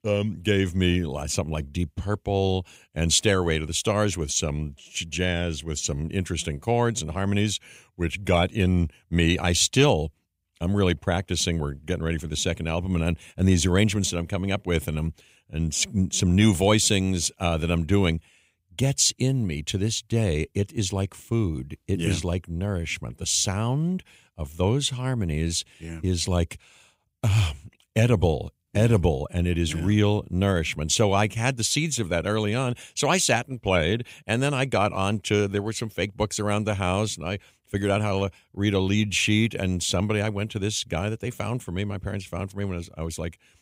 um, gave me something like Deep Purple and Stairway to the Stars with some jazz, with some interesting chords and harmonies, which got in me. I still, I'm really practicing. We're getting ready for the second album, and I'm, and these arrangements that I'm coming up with, and I'm, and some new voicings uh, that I'm doing, gets in me to this day. It is like food. It yeah. is like nourishment. The sound of those harmonies yeah. is like uh, edible. Edible. And it is yeah. real nourishment. So I had the seeds of that early on. So I sat and played and then I got on to, there were some fake books around the house and I figured out how to read a lead sheet. And somebody, I went to this guy that they found for me. My parents found for me when I was, I was like